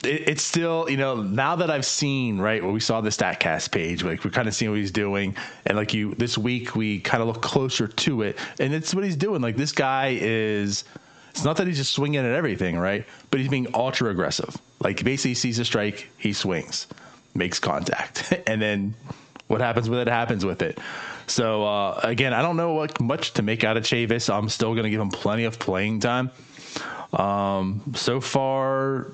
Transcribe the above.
it, it's still, you know, now that I've seen, right, where well, we saw the Statcast page, like we're kind of seeing what he's doing, and like you, this week we kind of look closer to it, and it's what he's doing. Like this guy is, it's not that he's just swinging at everything, right? But he's being ultra aggressive. Like basically, he sees a strike, he swings. Makes contact, and then what happens with it happens with it. So uh, again, I don't know what much to make out of Chavis. I'm still going to give him plenty of playing time. Um, so far,